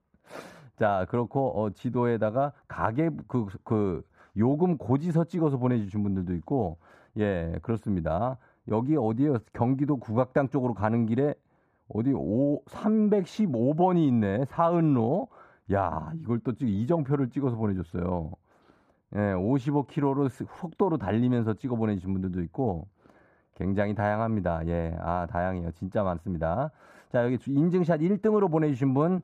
자, 그렇고 어, 지도에다가 가게, 그그 그 요금 고지서 찍어서 보내주신 분들도 있고, 예, 그렇습니다. 여기 어디에요? 경기도 국악당 쪽으로 가는 길에 어디 오, 315번이 있네. 사은로. 야, 이걸 또 지금 이정표를 찍어서 보내줬어요. 예, 55km로 속도로 달리면서 찍어 보내주신 분들도 있고 굉장히 다양합니다. 예, 아 다양해요, 진짜 많습니다. 자, 여기 인증샷 1등으로 보내주신 분,